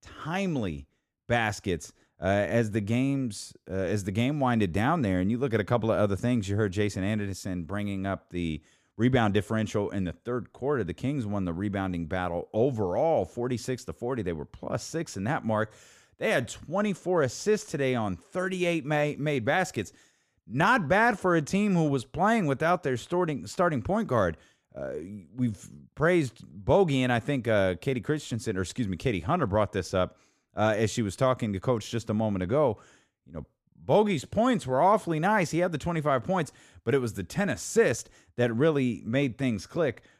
timely baskets. Uh, as the games uh, as the game winded down there, and you look at a couple of other things, you heard Jason Anderson bringing up the rebound differential in the third quarter. The Kings won the rebounding battle overall, forty six to forty. They were plus six in that mark. They had twenty four assists today on thirty eight made baskets. Not bad for a team who was playing without their starting starting point guard. Uh, we've praised Bogey, and I think uh, Katie Christensen, or excuse me, Katie Hunter, brought this up. Uh, as she was talking to coach just a moment ago, you know Bogey's points were awfully nice. He had the twenty-five points, but it was the ten assist that really made things click